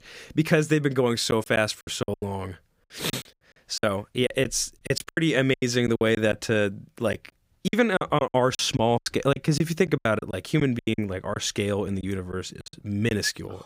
because they've been going so fast for so long. So yeah, it's it's pretty amazing the way that to uh, like. Even on our small scale, like, because if you think about it, like, human being, like, our scale in the universe is minuscule.